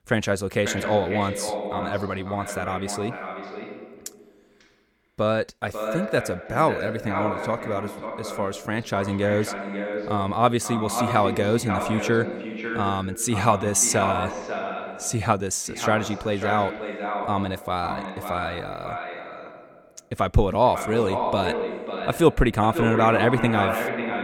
franchise locations all at once. Um, everybody wants that, obviously. But I think that's about everything I wanted to talk about as, as far as franchising goes. Um, obviously, we'll see how it goes in the future um, and see how this uh, see how this strategy plays out um, and if I if I uh, if I pull it off, really. But I feel pretty confident about it. Everything I've